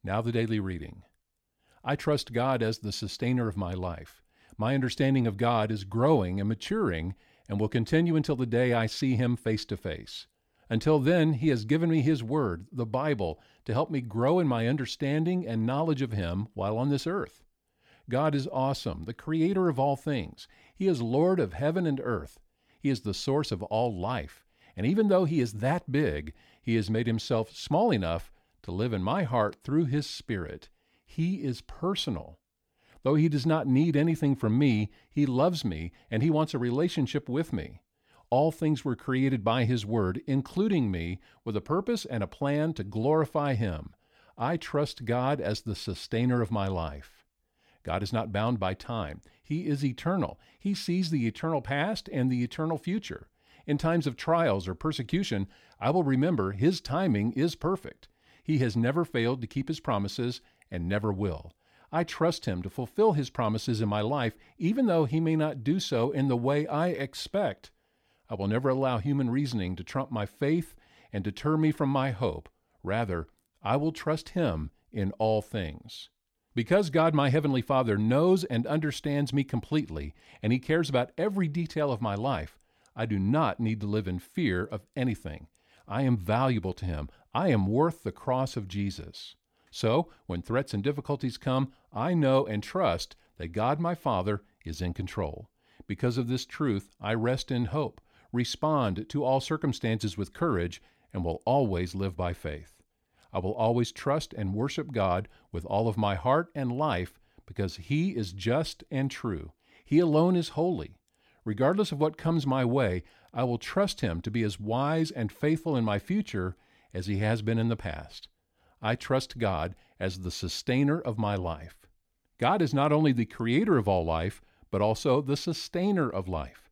Now the daily reading. I trust God as the sustainer of my life. My understanding of God is growing and maturing and will continue until the day I see Him face to face. Until then, he has given me his word, the Bible, to help me grow in my understanding and knowledge of him while on this earth. God is awesome, the creator of all things. He is Lord of heaven and earth. He is the source of all life. And even though he is that big, he has made himself small enough to live in my heart through his spirit. He is personal. Though he does not need anything from me, he loves me and he wants a relationship with me. All things were created by His Word, including me, with a purpose and a plan to glorify Him. I trust God as the sustainer of my life. God is not bound by time. He is eternal. He sees the eternal past and the eternal future. In times of trials or persecution, I will remember His timing is perfect. He has never failed to keep His promises and never will. I trust Him to fulfill His promises in my life, even though He may not do so in the way I expect. I will never allow human reasoning to trump my faith and deter me from my hope. Rather, I will trust Him in all things. Because God, my Heavenly Father, knows and understands me completely, and He cares about every detail of my life, I do not need to live in fear of anything. I am valuable to Him. I am worth the cross of Jesus. So, when threats and difficulties come, I know and trust that God, my Father, is in control. Because of this truth, I rest in hope. Respond to all circumstances with courage, and will always live by faith. I will always trust and worship God with all of my heart and life because He is just and true. He alone is holy. Regardless of what comes my way, I will trust Him to be as wise and faithful in my future as He has been in the past. I trust God as the sustainer of my life. God is not only the creator of all life, but also the sustainer of life.